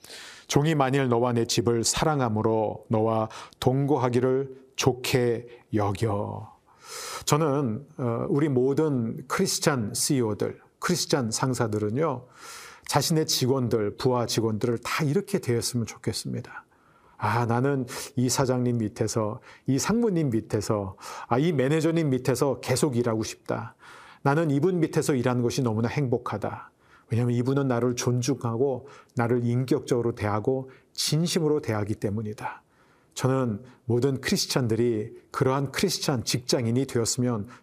종이 만일 너와 내 집을 사랑함으로 너와 동거하기를 좋게 여겨. 저는 우리 모든 크리스천 CEO들, 크리스천 상사들은요. 자신의 직원들, 부하 직원들을 다 이렇게 되었으면 좋겠습니다. 아, 나는 이 사장님 밑에서, 이 상무님 밑에서, 아, 이 매니저님 밑에서 계속 일하고 싶다. 나는 이분 밑에서 일하는 것이 너무나 행복하다. 왜냐하면 이분은 나를 존중하고 나를 인격적으로 대하고 진심으로 대하기 때문이다. 저는 모든 크리스찬들이 그러한 크리스찬 직장인이 되었으면